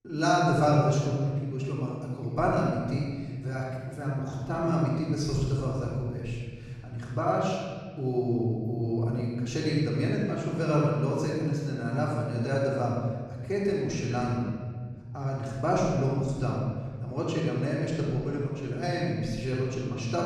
לדבר הזה שקוראים לו כיבוש, כלומר, הקורבן האמיתי וה... והמוכתם האמיתי בסופו של דבר זה הכובש. הנכבש הוא... הוא, אני, קשה לי לדמיין את מה שעובר עליו, אני לא רוצה להיכנס לנעליו, ואני יודע דבר, הכתם הוא שלנו. הנכבש הוא לא מוכתם. למרות שגם להם יש את הפרובלמות שלהם, עם שאלות של